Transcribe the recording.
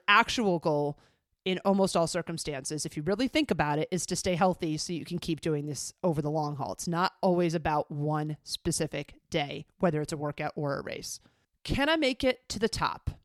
actual goal in almost all circumstances if you really think about it is to stay healthy so you can keep doing this over the long haul. It's not always about one specific day, whether it's a workout or a race. Can I make it to the top